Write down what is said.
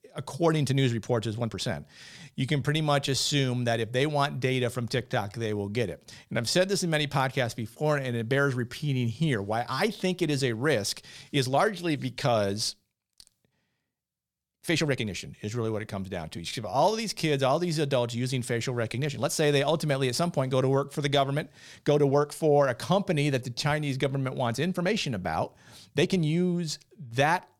according to news reports, is 1%, you can pretty much assume that if they want data from TikTok, they will get it. And I've said this in many podcasts before, and it bears repeating here. Why I think it is a risk is largely because. Facial recognition is really what it comes down to. You have all of these kids, all of these adults using facial recognition. Let's say they ultimately, at some point, go to work for the government, go to work for a company that the Chinese government wants information about. They can use that